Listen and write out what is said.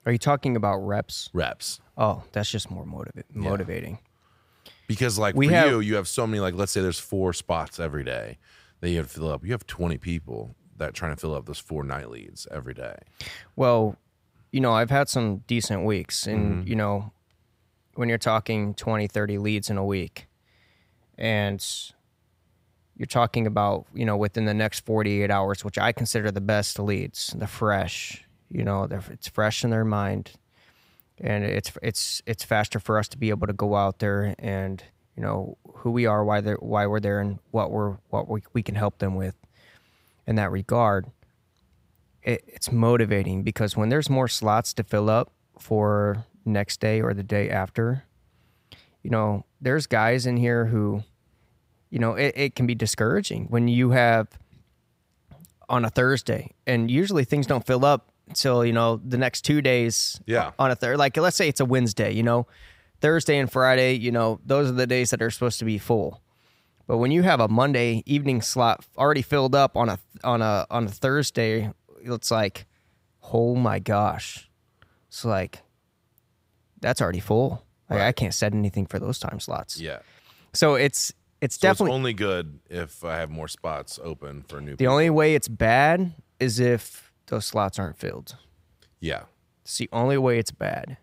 are you talking about reps reps oh that's just more motiva- motivating yeah. because like we for have, you you have so many like let's say there's four spots every day that you have to fill up you have 20 people that are trying to fill up those four night leads every day well you know i've had some decent weeks and mm-hmm. you know when you're talking 20 30 leads in a week and you're talking about you know within the next 48 hours which i consider the best leads the fresh you know it's fresh in their mind and it's it's it's faster for us to be able to go out there and you know who we are why they why we're there and what we're what we, we can help them with in that regard it, it's motivating because when there's more slots to fill up for Next day or the day after, you know, there's guys in here who, you know, it, it can be discouraging when you have on a Thursday, and usually things don't fill up until you know the next two days. Yeah, on a third, like let's say it's a Wednesday, you know, Thursday and Friday, you know, those are the days that are supposed to be full, but when you have a Monday evening slot already filled up on a on a on a Thursday, it's like, oh my gosh, it's like that's already full like, right. i can't set anything for those time slots yeah so it's it's so definitely it's only good if i have more spots open for a new the only there. way it's bad is if those slots aren't filled yeah it's the only way it's bad